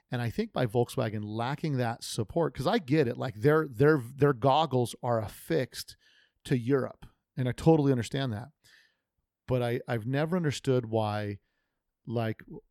And I think by Volkswagen lacking that support, because I get it, like their their goggles are affixed to Europe. And I totally understand that. But I I've never understood why like